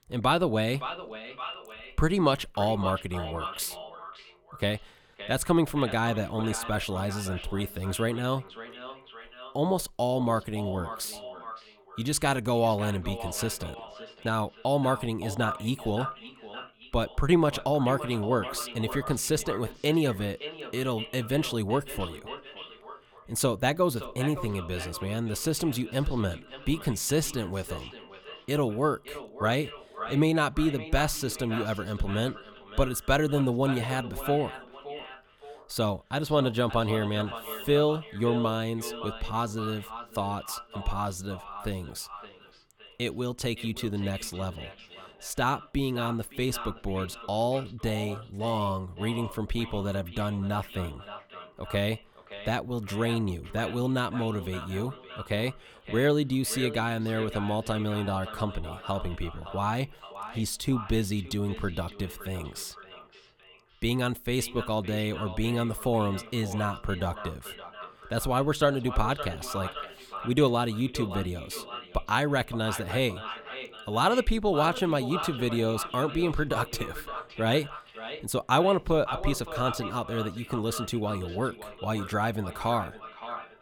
And by the way, pretty much all marketing works. Okay. That's coming from a guy that only specializes in three things right now. Almost all marketing works. You just got to go all in and be consistent. Now, all marketing is not equal, but pretty much all marketing works. And if you're consistent with any of it, it'll eventually work for you. And so that goes with anything in business, man. The systems you implement, be consistent with them. It'll work, right? It may not be the best system you ever implement, but it's better than the one you had before. So I just wanted to jump on here, man. Fill your minds with positive thoughts and positive things, it will take you to the next level. Stop being on the Facebook boards all day long, reading from people that have done nothing, okay? That will drain you. That will not motivate you. Okay. Rarely do you see a guy in there with a multi million dollar company helping people. Why? He's too busy doing productive things. Being on Facebook all day or being on the forums is not productive. That's why we're starting to do podcasts. Like we do a lot of YouTube videos, but I recognize that, hey, a lot of the people watching my YouTube videos aren't being productive, right? And so I want to put a piece of content out there that you can listen to while you work, while you drive in the car.